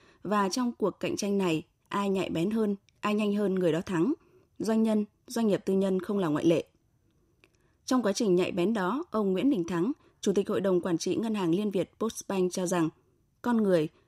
và trong cuộc cạnh tranh này ai nhạy bén hơn, ai nhanh hơn người đó thắng. Doanh nhân, doanh nghiệp tư nhân không là ngoại lệ. Trong quá trình nhạy bén đó, ông Nguyễn Đình Thắng, Chủ tịch Hội đồng Quản trị Ngân hàng Liên Việt Postbank cho rằng con người,